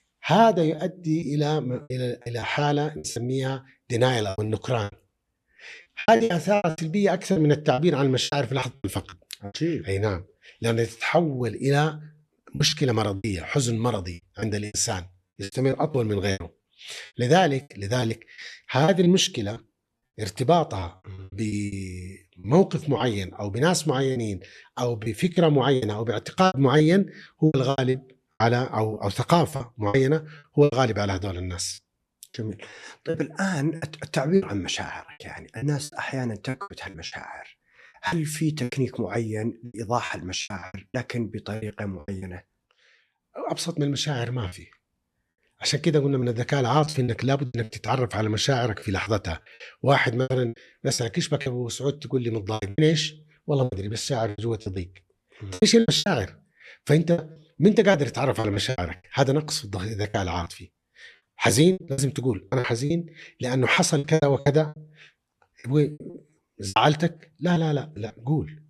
هذا يؤدي الى الى الى حاله نسميها دينايل او النكران هذه اثارها سلبيه اكثر من التعبير عن المشاعر في لحظه الفقد عجيب اي نعم لانه تتحول الى مشكله مرضيه، حزن مرضي عند الانسان يستمر اطول من غيره. لذلك لذلك هذه المشكله ارتباطها بموقف معين او بناس معينين او بفكره معينه او باعتقاد معين هو الغالب على او او ثقافه معينه هو الغالب على هذول الناس. جميل. طيب الان التعبير عن مشاعرك يعني الناس احيانا تكبت هالمشاعر. هل في تكنيك معين لايضاح المشاعر لكن بطريقه معينه؟ ابسط من المشاعر ما في. عشان كذا قلنا من الذكاء العاطفي انك لابد انك تتعرف على مشاعرك في لحظتها. واحد مثلا مثل ايش بك يا ابو سعود تقول لي متضايق من ايش؟ والله ما ادري بس شاعر جوة يضيق. طيب ايش المشاعر؟ فانت من انت قادر تتعرف على مشاعرك؟ هذا نقص في الذكاء العاطفي. حزين لازم تقول انا حزين لانه حصل كذا وكذا و... زعلتك؟ لا لا لا لا قول